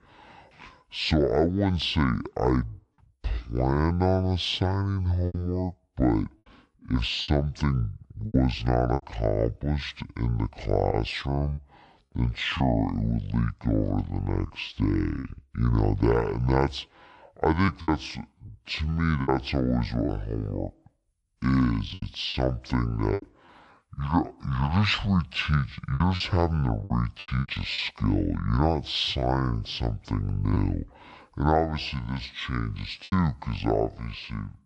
So I wouldn't say I planned on assigning homework, but if something was not accomplished in the classroom, then sure, it would leak over the next day. You know, that, and that's, I think that's, to me, that's always what homework is it's something that you're you're just reteach you're just having to reteach a skill you're not signing something new and obviously this changes too because obviously